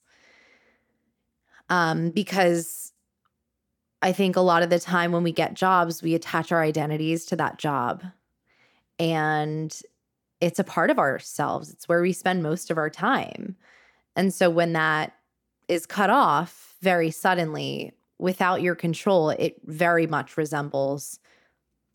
um because I think a lot of the time when we get jobs, we attach our identities to that job, and it's a part of ourselves. It's where we spend most of our time. And so, when that is cut off very suddenly, without your control, it very much resembles